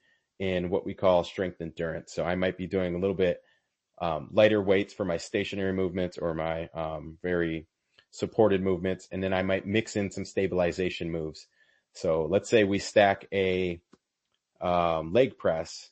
in what we call strength endurance. So I might be doing a little bit um, lighter weights for my stationary movements or my um, very supported movements. And then I might mix in some stabilization moves. So let's say we stack a um, leg press,